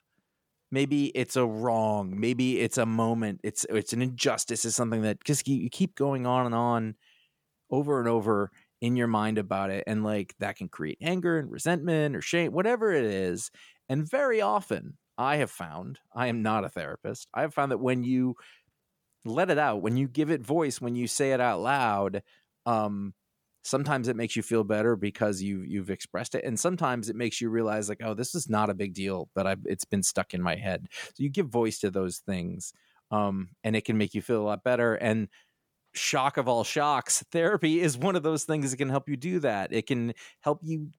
Maybe it's a wrong, maybe it's a moment, it's it's an injustice is something that because you keep going on and on over and over in your mind about it, and like that can create anger and resentment or shame, whatever it is. And very often I have found, I am not a therapist, I have found that when you let it out, when you give it voice, when you say it out loud, um Sometimes it makes you feel better because you've, you've expressed it. And sometimes it makes you realize, like, oh, this is not a big deal, but I've, it's been stuck in my head. So you give voice to those things um, and it can make you feel a lot better. And shock of all shocks, therapy is one of those things that can help you do that. It can help you